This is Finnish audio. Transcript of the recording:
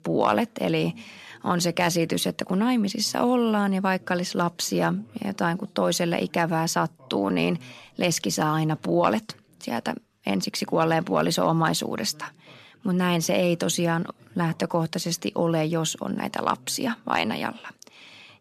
puolet, eli on se käsitys, että kun naimisissa ollaan ja vaikka olisi lapsia ja jotain kuin toiselle ikävää sattuu, niin leski saa aina puolet sieltä ensiksi kuolleen puoliso-omaisuudesta. Mutta näin se ei tosiaan lähtökohtaisesti ole, jos on näitä lapsia vainajalla.